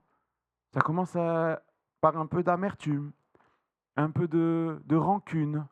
Ça commence à, par un peu d'amertume, un peu de, de rancune,